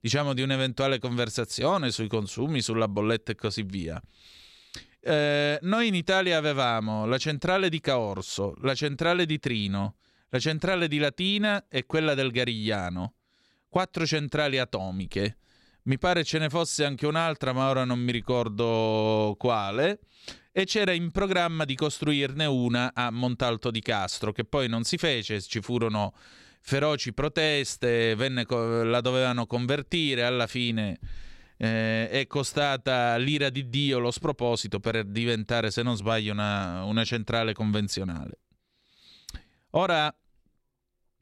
diciamo, di un'eventuale conversazione sui consumi, sulla bolletta e così via. Eh, noi in Italia avevamo la centrale di Caorso, la centrale di Trino, la centrale di Latina e quella del Garigliano. Quattro centrali atomiche. Mi pare ce ne fosse anche un'altra, ma ora non mi ricordo quale e c'era in programma di costruirne una a Montalto di Castro, che poi non si fece, ci furono feroci proteste, venne co- la dovevano convertire, alla fine eh, è costata l'ira di Dio lo sproposito per diventare, se non sbaglio, una, una centrale convenzionale. Ora,